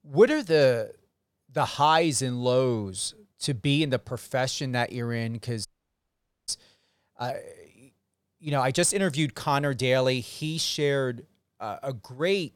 What are the the highs and lows to be in the profession that you're in cuz uh, you know, I just interviewed Connor Daly. He shared uh, a great